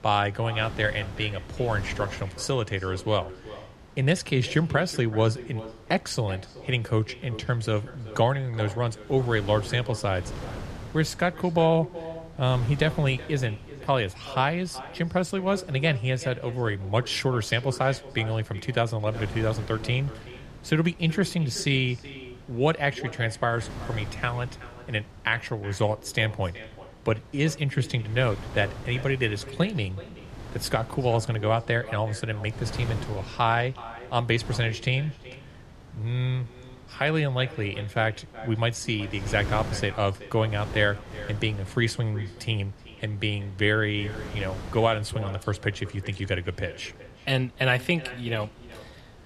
by going out there and being a poor instructional facilitator as well in this case jim presley was an excellent hitting coach in terms of garnering those runs over a large sample size whereas scott cobol um, he definitely isn't probably as high as Jim Presley was, and again, he has had over a much shorter sample size being only from two thousand eleven to two thousand thirteen so it'll be interesting to see what actually transpires from a talent and an actual result standpoint, but it is interesting to note that anybody that is claiming that Scott Kobal is going to go out there and all of a sudden make this team into a high on base percentage team mm. Highly unlikely. In fact, we might see the exact opposite of going out there and being a free swing team and being very, you know, go out and swing on the first pitch if you think you've got a good pitch. And and I think, you know,